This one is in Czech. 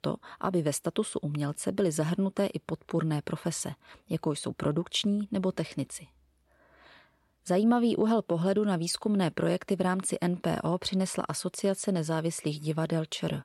aby ve statusu umělce byly zahrnuté i podpůrné profese, jako jsou produkční nebo technici. Zajímavý úhel pohledu na výzkumné projekty v rámci NPO přinesla Asociace nezávislých divadel ČR.